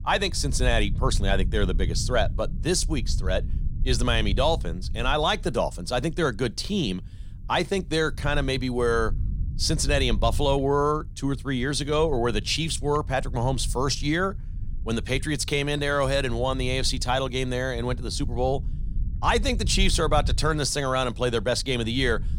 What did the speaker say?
I think Cincinnati. Personally, I think they're the biggest threat. But this week's threat is the Miami Dolphins, and I like the Dolphins. I think they're a good team. I think they're kind of maybe where Cincinnati and Buffalo were two or three years ago, or where the Chiefs were Patrick Mahomes' first year when the Patriots came in Arrowhead and won the AFC title game there and went to the Super Bowl. I think the Chiefs are about to turn this thing around and play their best game of the year.